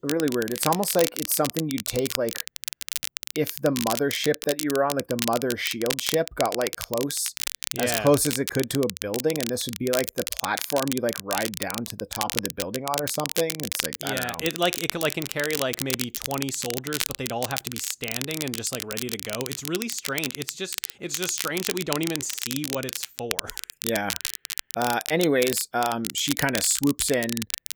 really weird. It's almost like it's something you'd take, like, if the mothership that you were on, like the Mother Shield ship, got like close. Yeah. as close as it could to a building. And this would be like the platform you like ride down to the top of the building on or something. It's like, I yeah. don't know. it like, it could like can carry like maybe 20 soldiers, but they'd all have to be standing and just like ready to go. It's really strange. It's just, it's just strange that we don't even see what it's for. Yeah. Uh, anyways, um, she kind of swoops in